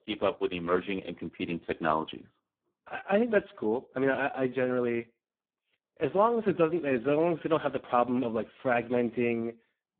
up with emerging and competing technologies i, I think that's cool i mean I, I generally as long as it doesn't as long as they don't have the problem of like fragmenting